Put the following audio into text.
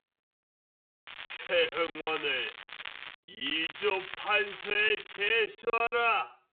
최흥원을 이조판서에 제수하라.